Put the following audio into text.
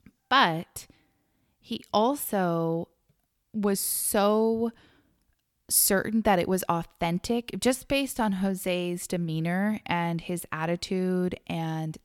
but he also was so certain that it was authentic just based on Jose's demeanor and his attitude and